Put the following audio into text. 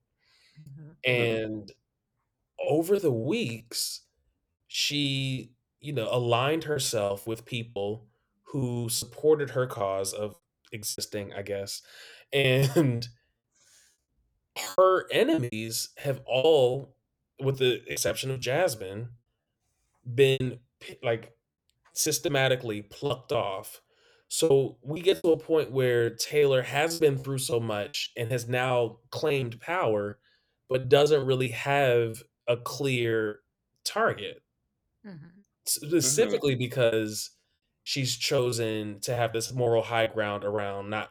mm-hmm. and mm-hmm over the weeks she you know aligned herself with people who supported her cause of existing i guess and her enemies have all with the exception of Jasmine been like systematically plucked off so we get to a point where Taylor has been through so much and has now claimed power but doesn't really have a clear target mm-hmm. specifically mm-hmm. because she's chosen to have this moral high ground around not